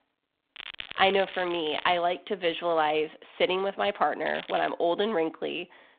I know for me, I like to visualize sitting with my partner when I'm old and wrinkly,